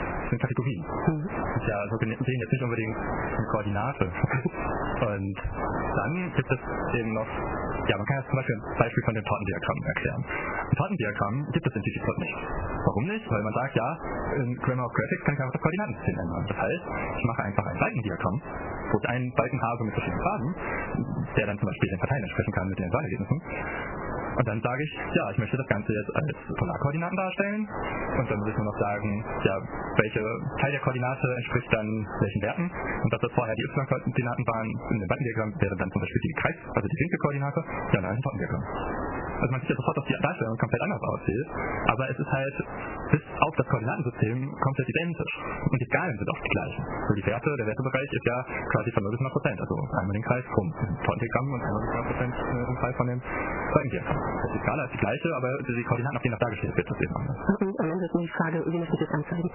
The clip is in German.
sind Kategorien. Das ist ja so sehen jetzt nicht unbedingt eine Koordinate. Und dann gibt es eben noch, ja man kann das zum Beispiel Beispiel von dem Tortendiagramm erklären. Ein Tortendiagramm gibt es in ggplot nicht. Warum nicht? Weil man sagt, ja, in Grammar of Graphics kann ich einfach das Koordinatensystem ändern. Das heißt, ich mache einfach ein Balkendiagramm, wo ich einen Balken habe mit verschiedenen Farben, der dann zum Beispiel den Parteien entsprechen kann mit ihren Wahlergebnissen. Und dann sage ich, ja, ich möchte das Ganze jetzt als Polarkoordinaten darstellen. Und dann muss ich nur noch sagen, ja, welche Teil der Koordinate entspricht dann welchen Werten? Und das, was vorher die Y-Koordinaten waren in dem Balkendiagramm, wäre dann zum Beispiel die Kreis-, also die Winkelkoordinate. Ja, und dann habe ich ein Also man sieht ja sofort, dass die Darstellung komplett anders aussieht. Aber es ist halt bis auf das Koordinatensystem komplett identisch. Und die Skalen sind auch die gleichen. Weil die Werte, der Wertebereich ist ja quasi von 0 bis 100 Prozent. Also einmal den Kreis rum im Tortendiagramm und einmal bis 100 Prozent im Fall von dem Balkendiagramm. Das heißt, die Skala ist die gleiche, aber die, die Koordinaten, auf denen das dargestellt wird, ist eben anders. Und am Ende ist nur die Frage, wie möchte ich es anzeigen?